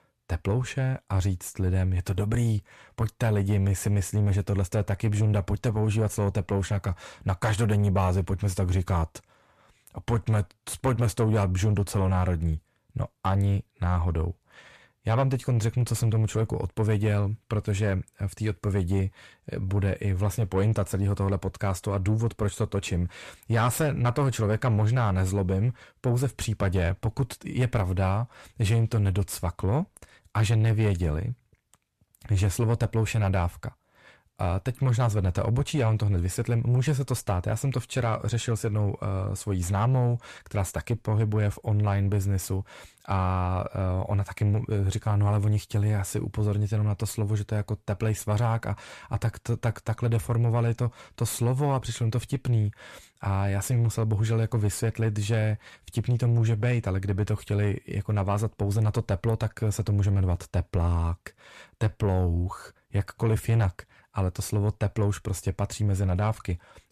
teplouše a říct lidem, je to dobrý, pojďte lidi, my si myslíme, že tohle je taky bžunda, pojďte používat slovo teplouš na, každodenní bázi, pojďme si tak říkat. A pojďme, pojďme s tou udělat bžundu celonárodní. No ani náhodou. Já vám teď řeknu, co jsem tomu člověku odpověděl, protože v té odpovědi bude i vlastně pointa celého tohle podcastu a důvod, proč to točím. Já se na toho člověka možná nezlobím pouze v případě, pokud je pravda, že jim to nedocvaklo a že nevěděli, že slovo teplouše nadávka. A teď možná zvednete obočí, já vám to hned vysvětlím, může se to stát, já jsem to včera řešil s jednou uh, svojí známou, která se taky pohybuje v online biznesu. a uh, ona taky říká: no ale oni chtěli asi upozornit jenom na to slovo, že to je jako teplej svařák a, a tak to, tak takhle deformovali to, to slovo a přišlo jim to vtipný a já jsem jim musel bohužel jako vysvětlit, že vtipný to může být, ale kdyby to chtěli jako navázat pouze na to teplo, tak se to můžeme dvat teplák, teplouch, jakkoliv jinak ale to slovo teplouš prostě patří mezi nadávky.